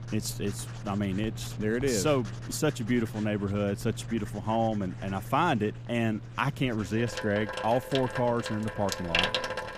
It's it's I mean it's there it is so such a beautiful neighborhood, such a beautiful home and, and I find it and I can't resist, Greg. All four cars are in the parking lot